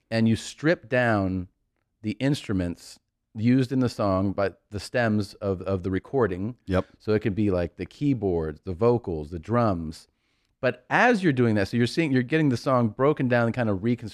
and you strip down the instruments used in the song by the stems of, of the recording. Yep. So it could be like the keyboards, the vocals, the drums. But as you're doing that, so you're seeing you're getting the song broken down and kind of